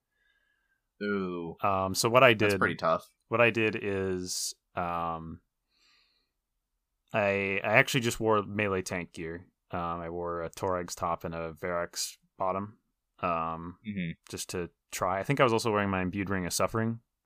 Ooh. um so what i did pretty tough. what i did is um i i actually just wore melee tank gear um, I wore a Torex top and a Varex bottom. Um, mm-hmm. just to try. I think I was also wearing my imbued ring of suffering.